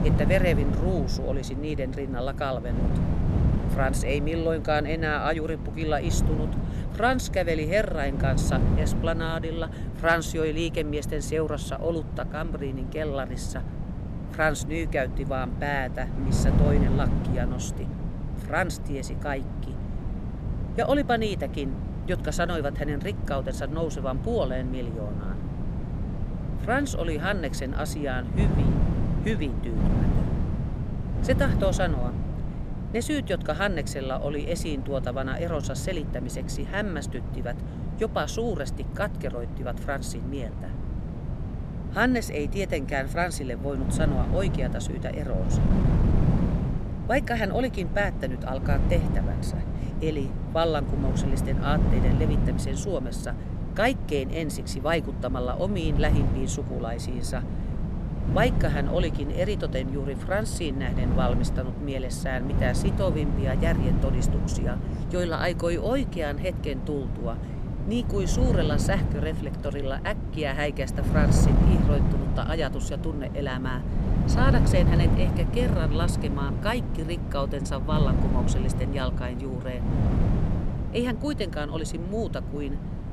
että verevin ruusu olisi niiden rinnalla kalvennut. Frans ei milloinkaan enää ajuripukilla istunut. Frans käveli herrain kanssa esplanaadilla. Frans joi liikemiesten seurassa olutta kambriinin kellarissa. Frans nykäytti vaan päätä, missä toinen lakkia nosti. Frans tiesi kaikki, ja olipa niitäkin, jotka sanoivat hänen rikkautensa nousevan puoleen miljoonaan. Frans oli Hanneksen asiaan hyvin, hyvin tyytymätön. Se tahtoo sanoa, ne syyt, jotka Hanneksella oli esiin tuotavana eronsa selittämiseksi, hämmästyttivät, jopa suuresti katkeroittivat Fransin mieltä. Hannes ei tietenkään Fransille voinut sanoa oikeata syytä eroonsa. Vaikka hän olikin päättänyt alkaa tehtävänsä, eli vallankumouksellisten aatteiden levittämisen Suomessa, kaikkein ensiksi vaikuttamalla omiin lähimpiin sukulaisiinsa, vaikka hän olikin eritoten juuri Franssiin nähden valmistanut mielessään mitä sitovimpia järjen todistuksia, joilla aikoi oikean hetken tultua, niin kuin suurella sähköreflektorilla äkkiä häikäistä Franssin ihroittunutta ajatus- ja tunneelämää, saadakseen hänet ehkä kerran laskemaan kaikki rikkautensa vallankumouksellisten jalkain juureen. Ei hän kuitenkaan olisi muuta kuin